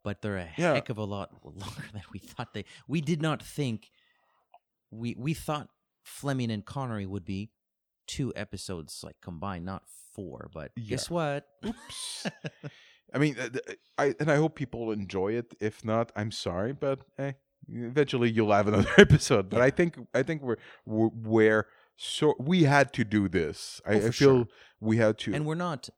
but they're a yeah. heck of a lot longer than we thought they. We did not think we we thought Fleming and Connery would be two episodes like combined, not four. But yeah. guess what? Oops. I mean, I and I hope people enjoy it. If not, I'm sorry, but hey. Eh. Eventually, you'll have another episode, yeah. but I think I think we're, we're we're so we had to do this. Oh, I, I feel sure. we had to, and we're not